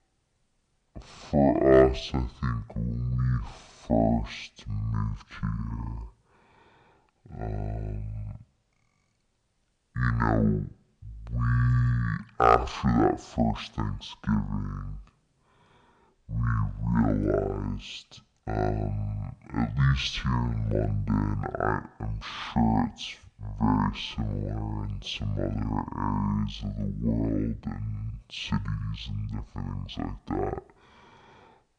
uh, for us, I think when we first moved here, um, you know, we, after that first Thanksgiving, we realized, um, at least here in London, I, I'm sure it's very similar in some other areas of the world and cities and different things like that.